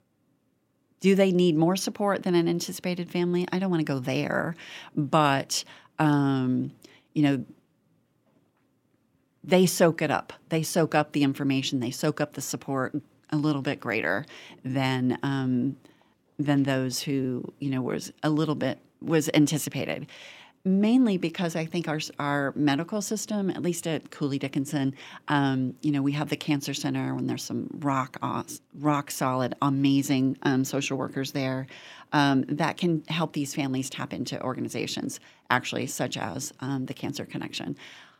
do they need more support than an anticipated family? I don't want to go there, but um, you know, they soak it up. They soak up the information. They soak up the support a little bit greater than, um, than those who you know was a little bit was anticipated. Mainly because I think our, our medical system, at least at Cooley Dickinson, um, you know, we have the cancer center, when there's some rock rock solid, amazing um, social workers there um, that can help these families tap into organizations, actually, such as um, the Cancer Connection.